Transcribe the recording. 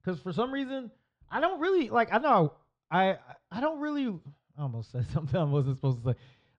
for some reason I don't really like. I know I I don't really. I almost said something I wasn't supposed to say,